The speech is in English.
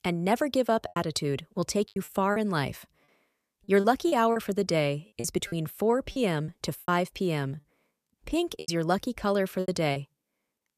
and never give up attitude will take you far in life. Your lucky hour for the day is between 4 pm to 5 pm. Pink is your lucky color for the day.